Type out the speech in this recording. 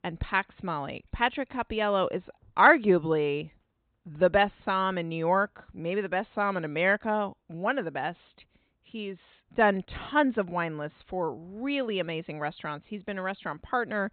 and Pax Molly. Patrick Capiello is arguably the best psalm in New York, maybe the best psalm in America, one of the best. He's done tons of wine lists for really amazing restaurants. He's been a restaurant partner.